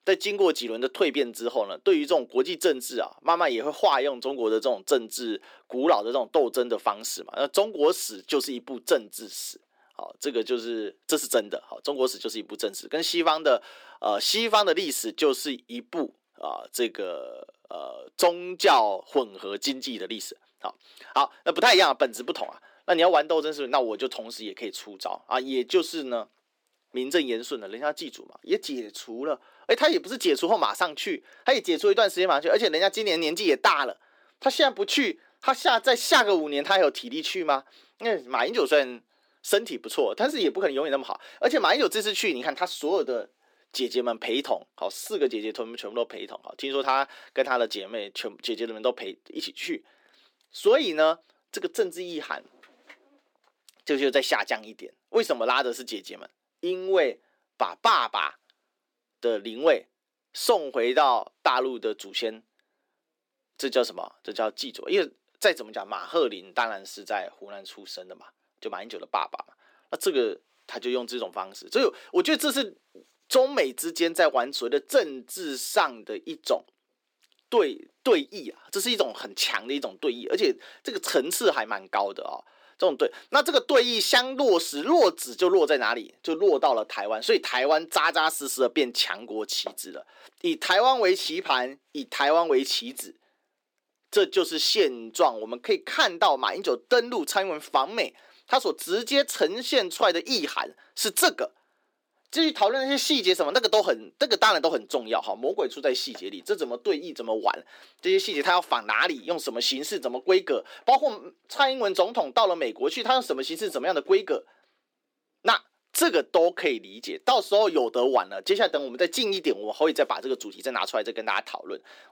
在经过几轮的蜕变之后呢，对于这种国际政治啊，慢慢也会化用中国的这种政治古老的这种斗争的方式嘛。那中国史就是一部政治史，好，这个就是这是真的，好，中国史就是一部政治，跟西方的呃西方的历史就是一部啊这个呃宗教混合经济的历史。好好，那不太一样、啊，本质不同啊。那你要玩斗争是不是？那我就同时也可以出招啊，也就是呢，名正言顺的，人家记住嘛，也解除了。哎、欸，他也不是解除后马上去，他也解除一段时间马上去，而且人家今年年纪也大了，他现在不去，他下再下个五年，他還有体力去吗？那马英九虽然身体不错，但是也不可能永远那么好。而且马英九这次去，你看他所有的姐姐们陪同，好，四个姐姐他们全部都陪同，好，听说他跟他的姐妹全姐姐们都陪一起去。所以呢，这个政治意涵就就再下降一点。为什么拉的是姐姐们？因为把爸爸的灵位送回到大陆的祖先，这叫什么？这叫祭祖。因为再怎么讲，马赫林当然是在湖南出生的嘛，就马英九的爸爸嘛。那这个他就用这种方式，所以我觉得这是中美之间在玩所谓的政治上的一种。对对弈啊，这是一种很强的一种对弈，而且这个层次还蛮高的哦。这种对，那这个对弈相落实落子就落在哪里？就落到了台湾，所以台湾扎扎实实的变强国棋子了。以台湾为棋盘，以台湾为棋子，这就是现状。我们可以看到马英九登陆参与访美，他所直接呈现出来的意涵是这个。至于讨论那些细节什么，那个都很，那个当然都很重要哈、哦。魔鬼出在细节里，这怎么对弈，怎么玩，这些细节他要仿哪里，用什么形式，怎么规格，包括蔡英文总统到了美国去，他用什么形式，怎么样的规格，那这个都可以理解。到时候有得玩了。接下来等我们再近一点，我们会再把这个主题再拿出来，再跟大家讨论